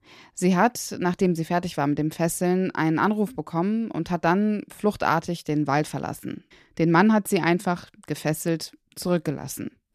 Sie hat, nachdem sie fertig war mit dem Fesseln, einen Anruf bekommen und hat dann fluchtartig den Wald verlassen. Den Mann hat sie einfach gefesselt zurückgelassen.